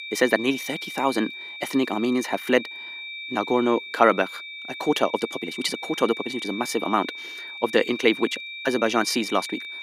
It says that nearly 30,000 ethnic Armenians have fled Nagorno Karabakh, a quarter of the population, which is a quarter of the population, which is a massive amount of the enclave which Azerbaijan seized last week.